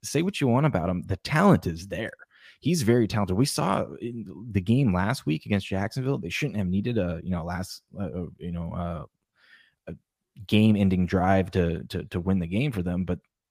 say what you want about him, the talent is there. He's very talented. We saw in the game last week against Jacksonville, they shouldn't have needed a, you know, last uh, you know, uh, a game-ending drive to to to win the game for them, but